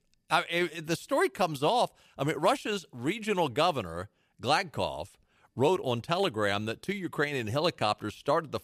I, it, it, the story comes off. I mean, Russia's regional governor, Gladkov, wrote on Telegram that two Ukrainian helicopters started the